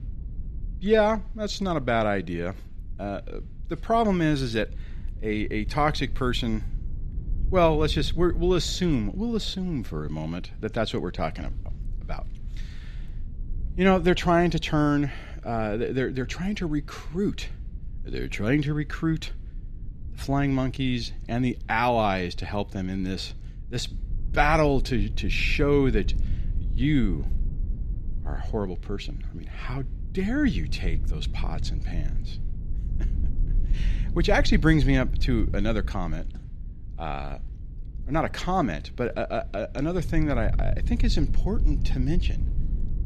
yeah that's not a bad idea uh, The problem is is that a, a toxic person well let's just we're, we'll assume we'll assume for a moment that that's what we 're talking about you know they're trying to turn uh, they're they're trying to recruit they're trying to recruit the flying monkeys and the allies to help them in this this battle to, to show that you are a horrible person I mean how dare you take those pots and pans which actually brings me up to another comment uh, or not a comment but a, a, a, another thing that I, I think is important to mention